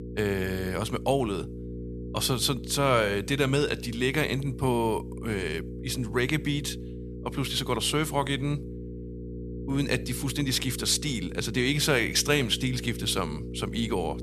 Øh, også med ovlet. Og så, så, så, så det der med, at de ligger enten på, øh, i sådan en reggae-beat, og pludselig så går der surfrock i den uden at de fuldstændig skifter stil. Altså, det er jo ikke så ekstremt stilskifte som, som Igor,